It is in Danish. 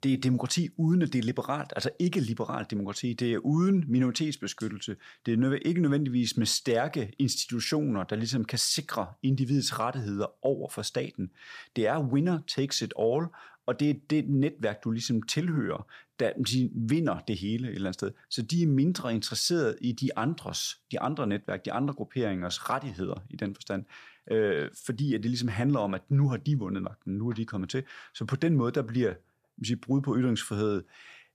Det er demokrati uden at det er liberalt, altså ikke liberalt demokrati. Det er uden minoritetsbeskyttelse. Det er ikke nødvendigvis med stærke institutioner, der ligesom kan sikre individets rettigheder over for staten. Det er winner takes it all. Og det er det netværk, du ligesom tilhører, der siger, vinder det hele et eller andet sted. Så de er mindre interesserede i de andres, de andre netværk, de andre grupperingers rettigheder i den forstand. Øh, fordi at det ligesom handler om, at nu har de vundet magten, nu er de kommet til. Så på den måde, der bliver man siger, brud på ytringsfrihed